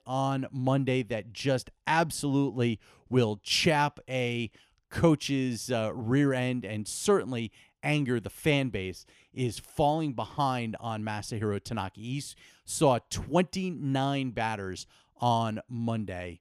on Monday that just absolutely will chap a coach's uh, rear end and certainly anger the fan base is falling behind on Masahiro Tanaka. He saw 29 batters on Monday.